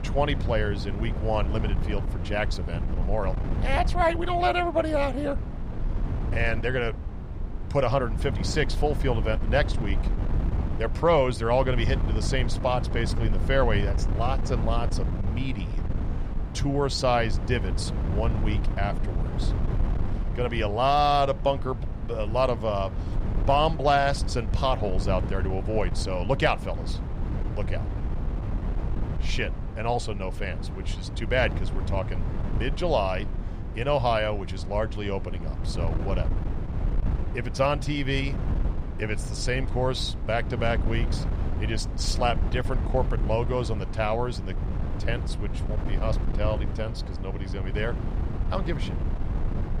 players in week one, limited field for Jack's event, the memorial. That's right. We don't let everybody out here. And they're going to put 156 full field event the next week. They're pros. They're all going to be hitting to the same spots, basically, in the fairway. That's lots and lots of meaty tour sized divots one week afterwards. Going to be a lot of bunker, a lot of uh, bomb blasts and potholes out there to avoid. So look out, fellas. Look out. Shit. And also no fans, which is too bad because we're talking mid July in Ohio, which is largely opening up. So whatever. If it's on TV, if it's the same course, back to back weeks, they just slap different corporate logos on the towers and the tents, which won't be hospitality tents because nobody's gonna be there. I don't give a shit.